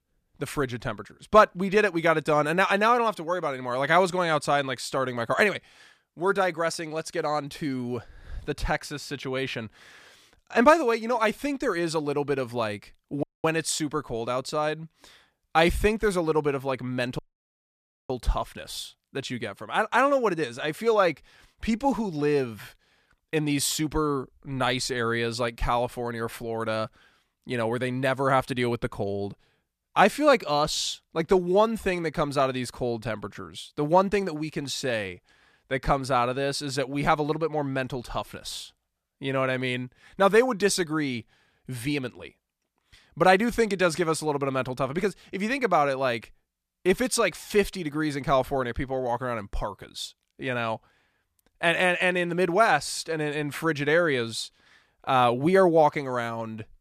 the frigid temperatures. But we did it. We got it done. And now, and now I don't have to worry about it anymore. Like, I was going outside and, like, starting my car. Anyway, we're digressing. Let's get on to the Texas situation. And by the way, you know, I think there is a little bit of, like, when it's super cold outside, I think there's a little bit of, like, mental toughness that you get from it. I don't know what it is. I feel like people who live in these super nice areas like California or Florida, you know, where they never have to deal with the cold i feel like us like the one thing that comes out of these cold temperatures the one thing that we can say that comes out of this is that we have a little bit more mental toughness you know what i mean now they would disagree vehemently but i do think it does give us a little bit of mental toughness because if you think about it like if it's like 50 degrees in california people are walking around in parkas you know and and and in the midwest and in, in frigid areas uh we are walking around